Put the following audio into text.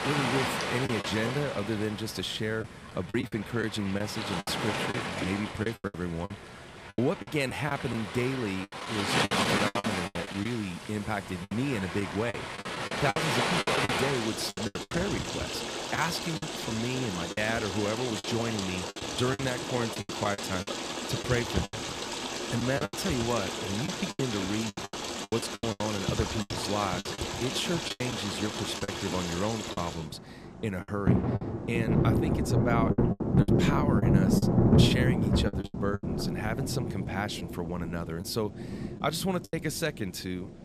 really with any agenda other than just to share a brief encouraging message and a scripture and maybe pray for everyone well what began happening daily was just a phenomenon that really impacted me in a big way thousands of people every day would submit a prayer request Asking for me and my dad, or whoever was joining me during that quarantine quiet time, to pray for them. And man, I'll tell you what, when you begin to read what's going on in other people's lives, it sure changes your perspective on your own problems in a hurry. And I think it's about there's power in us. Sharing each other's burdens and having some compassion for one another. And so I just want to take a second to